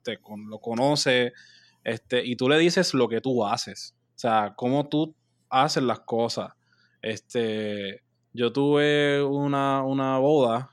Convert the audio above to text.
te con, lo conoce, este, y tú le dices lo que tú haces, o sea, cómo tú haces las cosas. Este, yo tuve una, una boda